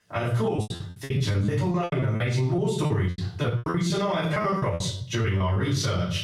and of course, feature little known amazing war stories that Bruce and I have come across during our research.